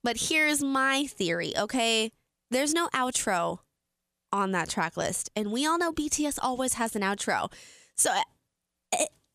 But here's my theory okay, there's no outro on that tracklist, and we all know BTS always has an outro. So